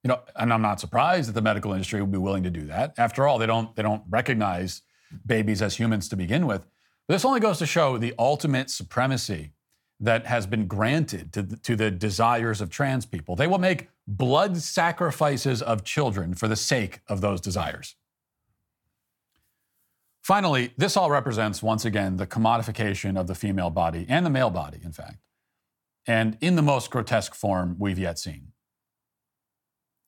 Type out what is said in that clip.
You know, and I'm not surprised that the medical industry would be willing to do that. After all, they don't, they don't recognize babies as humans to begin with. But this only goes to show the ultimate supremacy that has been granted to the, to the desires of trans people. They will make blood sacrifices of children for the sake of those desires. Finally, this all represents once again the commodification of the female body and the male body, in fact, and in the most grotesque form we've yet seen.